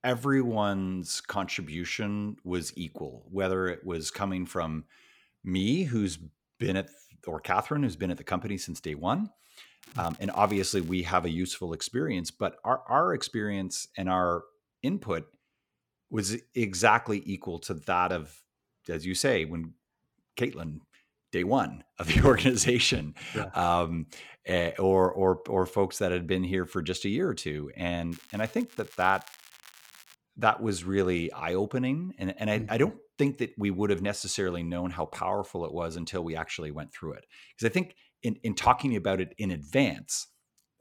everyone's contribution was equal whether it was coming from me who's been at or catherine who's been at the company since day one um, and obviously we have a useful experience but our, our experience and our input was exactly equal to that of as you say when caitlin day one of the organization yeah. um, or or or folks that had been here for just a year or two and and i think that that that was really eye opening and, and I, I don't think that we would have necessarily known how powerful it was until we actually went through it cuz i think in in talking about it in advance